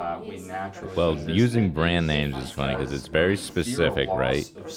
Well, using brand names is funny because it's very specific, right?